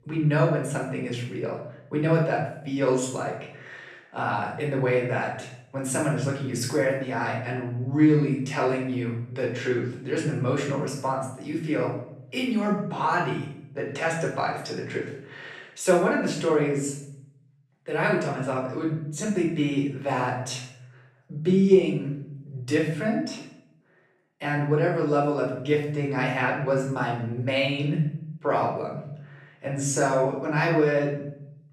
we know when something is real we know what that feels like uh, in the way that when someone is looking you square in the eye and really telling you the truth there's an emotional response that you feel in your body that testifies to the truth so one of the stories that i would tell myself it would simply be that being different and whatever level of gifting I had was my main problem. And so when I would